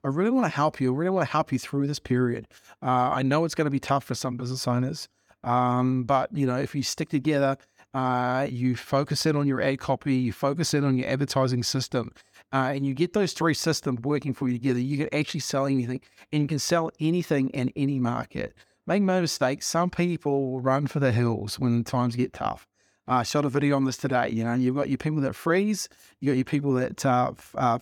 i really want to help you i really want to help you through this period uh, i know it's going to be tough for some business owners um, but you know, if you stick together, uh, you focus it on your ad copy, you focus in on your advertising system, uh, and you get those three systems working for you together. You can actually sell anything, and you can sell anything in any market. Make no mistake, some people run for the hills when times get tough. Uh, I shot a video on this today. You know, and you've got your people that freeze, you have got your people that uh, f- uh,